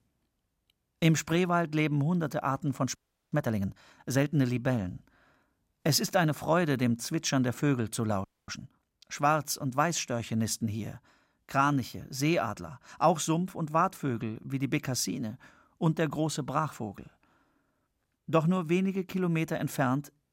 Im Spreewald leben hunderte Arten von Schmetterlingen, seltene Libellen. Es ist eine Freude, dem Zwitschern der Vögel zu lauschen. Schwarz- und Weißstörche nisten hier, Kraniche, Seeadler, auch Sumpf- und Wartvögel wie die Bekassine und der große Brachvogel. Doch nur wenige Kilometer entfernt